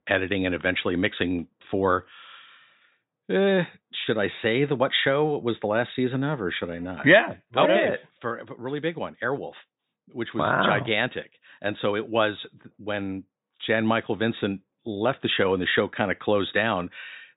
editing and eventually mixing for, eh, should I say the what show was the last season of or should I not? Yeah, okay, it. for a really big one, Airwolf, which was wow. gigantic. And so it was when Jan Michael Vincent left the show and the show kind of closed down.